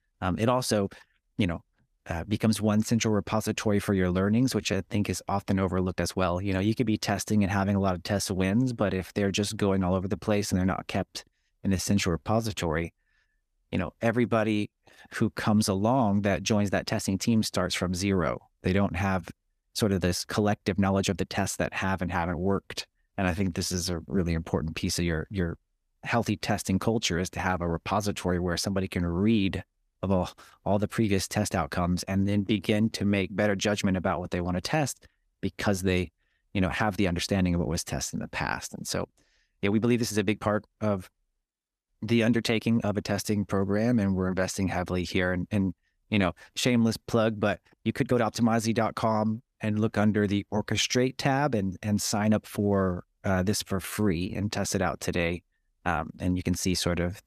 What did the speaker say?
um, it also you know uh, becomes one central repository for your learnings which i think is often overlooked as well you know you could be testing and having a lot of test wins but if they're just going all over the place and they're not kept in a central repository you know everybody who comes along that joins that testing team starts from zero they don't have sort of this collective knowledge of the tests that have and haven't worked and i think this is a really important piece of your your healthy testing culture is to have a repository where somebody can read all all the previous test outcomes and then begin to make better judgment about what they want to test because they you know have the understanding of what was tested in the past and so yeah we believe this is a big part of the undertaking of a testing program and we're investing heavily here and and you know shameless plug but you could go to optimizy.com and look under the orchestrate tab and and sign up for uh, this for free and test it out today, um, and you can see sort of